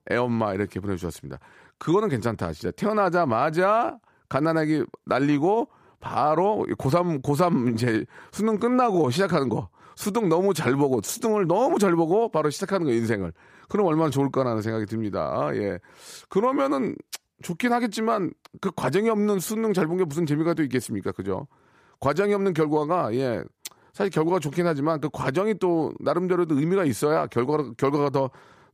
에 엄마 이렇게 보내 주셨습니다. 그거는 괜찮다. 진짜 태어나자마자 가난하게 날리고 바로 고삼 고삼 이제 수능 끝나고 시작하는 거. 수능 너무 잘 보고 수능을 너무 잘 보고 바로 시작하는 거 인생을. 그럼 얼마나 좋을까라는 생각이 듭니다. 아, 예. 그러면은 좋긴 하겠지만 그 과정이 없는 순능잘본게 무슨 재미가 또 있겠습니까 그죠? 과정이 없는 결과가 예 사실 결과가 좋긴 하지만 그 과정이 또 나름대로도 의미가 있어야 결과 결과가